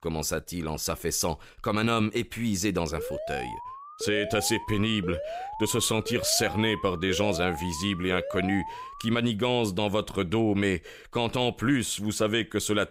commença t-il en s'affaissant, comme un homme épuisé dans un fauteuil. C'est assez pénible de se sentir cerné par des gens invisibles et inconnus qui manigancent dans votre dos, mais quand en plus vous savez que cela